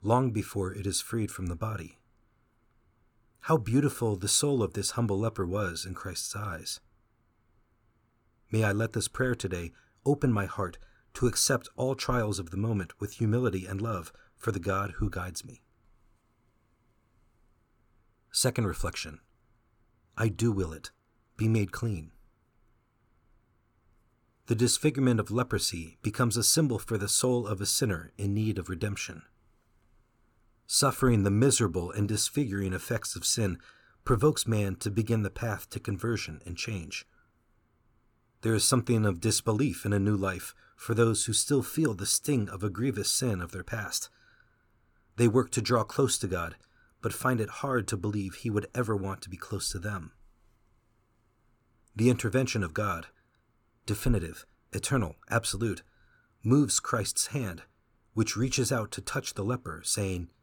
long before it is freed from the body. How beautiful the soul of this humble leper was in Christ's eyes! May I let this prayer today open my heart to accept all trials of the moment with humility and love for the God who guides me. Second reflection I do will it. Be made clean. The disfigurement of leprosy becomes a symbol for the soul of a sinner in need of redemption. Suffering the miserable and disfiguring effects of sin provokes man to begin the path to conversion and change. There is something of disbelief in a new life for those who still feel the sting of a grievous sin of their past. They work to draw close to God, but find it hard to believe He would ever want to be close to them. The intervention of God, definitive, eternal, absolute, moves Christ's hand, which reaches out to touch the leper, saying,